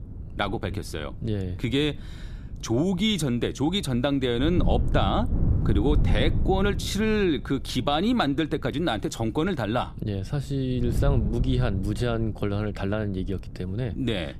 라고 밝혔어요. 네. 그게 조기 전대, 조기 전당대회는 없다. 그리고 대권을 치를 그 기반이 만들 때까지는 나한테 정권을 달라. 네. 사실상 무기한, 무제한 권란을 달라는 얘기였기 때문에 네.